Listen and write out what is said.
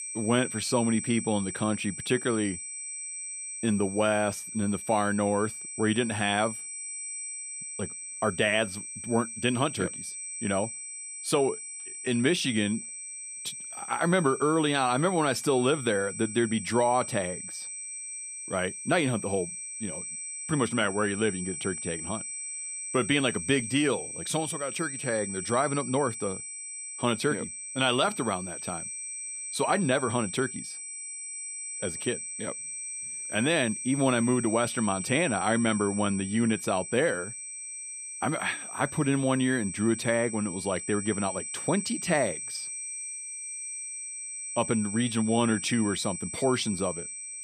went for so many people in the country, particularly in the west and in the far north, where you didn't have. Our dads weren't, didn't hunt turkeys, yep. you know? So in Michigan, t- I remember early on, I remember when I still lived there, that there'd be draw tags, right? Now you can hunt the whole, you know, pretty much no matter where you live, you can get a turkey tag and hunt. But it being like a big deal, like so-and-so got a turkey tag and they're driving up north to hunt a turkey. Yep. And I left around that time. So I never hunted turkeys as a kid. Yep. And then even when I moved to Western Montana, I remember when the units out there, I put in one year and drew a tag when it was like they were giving out like 20 tags up in region one or two or something portions of it